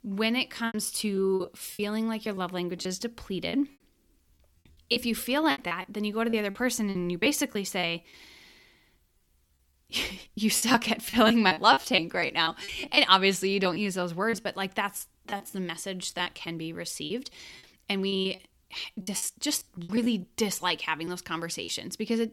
When it comes to feeling like your love language is depleted, if you feel like that, then you go to the other person and you basically say you suck at filling my love tank right now. And obviously you don't use those words, but like that's that's the message that can be received. And we just just really dislike having those conversations because it